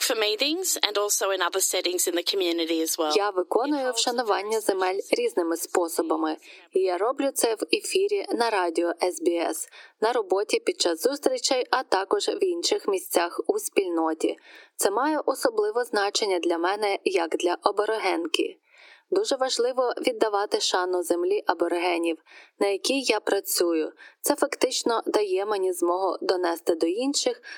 also in other settings in the community as well. Я виконую вшанування земель різними способами. Я роблю це в ефірі на радіо SBS. На роботі під час зустрічей, а також в інших місцях у спільноті це має особливе значення для мене як для аборигенки. Дуже важливо віддавати шану землі аборигенів, на якій я працюю. Це фактично дає мені змогу донести до інших,